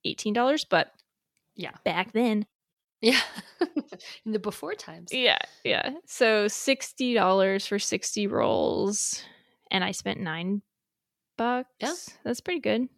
$18. But yeah. Back then. Yeah. In the before times. Yeah. Yeah. So $60 for 60 rolls. And I spent nine. Yes, that's pretty good.